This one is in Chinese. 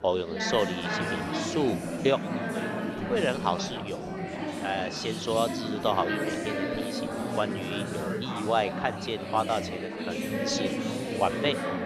好运的数字是六。贵人好事有。呃，先说日日都好运，每天的提醒。关于有意外看见花到钱的，可能是晚辈